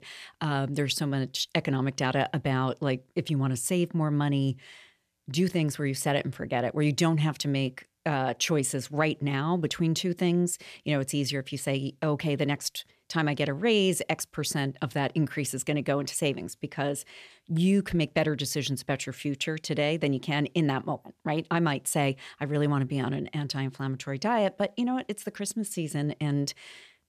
um, there's so much economic data about, like, if you want to save more money, do things where you set it and forget it, where you don't have to make uh, choices right now between two things. You know, it's easier if you say, okay, the next. Time I get a raise, X percent of that increase is going to go into savings because you can make better decisions about your future today than you can in that moment, right? I might say, I really want to be on an anti inflammatory diet, but you know what? It's the Christmas season and